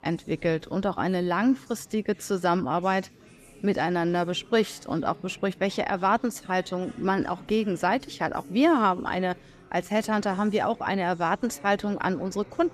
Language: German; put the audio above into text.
entwickelt und auch eine langfristige Zusammenarbeit miteinander bespricht und auch bespricht, welche Erwartungshaltung man auch gegenseitig hat. Auch wir haben eine, als Headhunter haben wir auch eine Erwartungshaltung an unsere